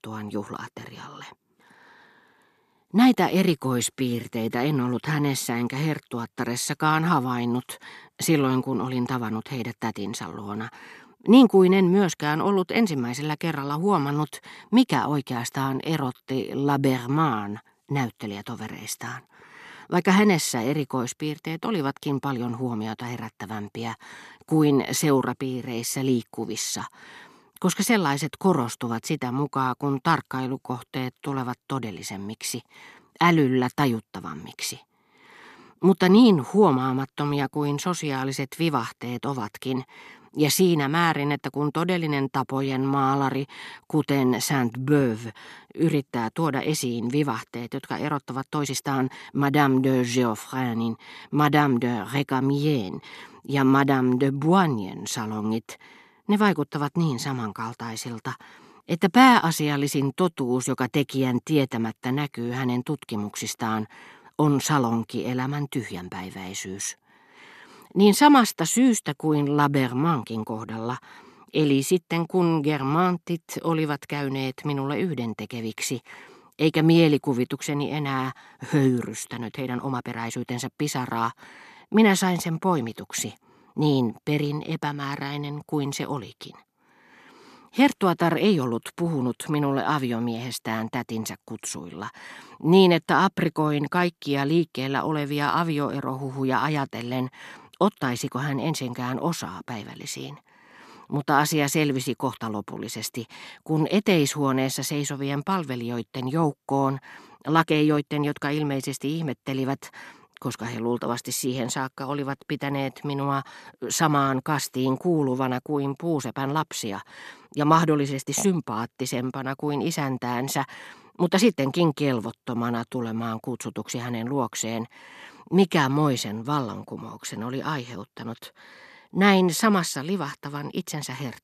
juhlaaterialle. Näitä erikoispiirteitä en ollut hänessä enkä herttuattaressakaan havainnut silloin, kun olin tavannut heidät tätinsä luona. Niin kuin en myöskään ollut ensimmäisellä kerralla huomannut, mikä oikeastaan erotti La näyttelijätovereistaan. Vaikka hänessä erikoispiirteet olivatkin paljon huomiota herättävämpiä kuin seurapiireissä liikkuvissa, koska sellaiset korostuvat sitä mukaan, kun tarkkailukohteet tulevat todellisemmiksi älyllä tajuttavammiksi. Mutta niin huomaamattomia kuin sosiaaliset vivahteet ovatkin, ja siinä määrin, että kun todellinen tapojen maalari, kuten saint Böve, yrittää tuoda esiin vivahteet, jotka erottavat toisistaan Madame de Geoffrainin, Madame de Regamien ja Madame de Boignen salongit, ne vaikuttavat niin samankaltaisilta. Että pääasiallisin totuus, joka tekijän tietämättä näkyy hänen tutkimuksistaan, on salonkielämän tyhjänpäiväisyys. Niin samasta syystä kuin la kohdalla, eli sitten kun germantit olivat käyneet minulle yhden tekeviksi, eikä mielikuvitukseni enää höyrystänyt heidän omaperäisyytensä pisaraa, minä sain sen poimituksi, niin perin epämääräinen kuin se olikin. Hertuatar ei ollut puhunut minulle aviomiehestään tätinsä kutsuilla, niin että aprikoin kaikkia liikkeellä olevia avioerohuhuja ajatellen, ottaisiko hän ensinkään osaa päivällisiin. Mutta asia selvisi kohta lopullisesti, kun eteishuoneessa seisovien palvelijoiden joukkoon, lakeijoiden, jotka ilmeisesti ihmettelivät, koska he luultavasti siihen saakka olivat pitäneet minua samaan kastiin kuuluvana kuin puusepän lapsia ja mahdollisesti sympaattisempana kuin isäntäänsä, mutta sittenkin kelvottomana tulemaan kutsutuksi hänen luokseen, mikä moisen vallankumouksen oli aiheuttanut, näin samassa livahtavan itsensä